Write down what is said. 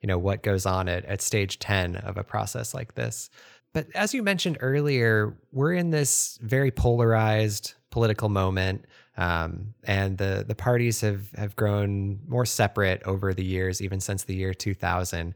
you know what goes on at, at stage 10 of a process like this but, as you mentioned earlier, we're in this very polarized political moment, um, and the the parties have have grown more separate over the years, even since the year two thousand.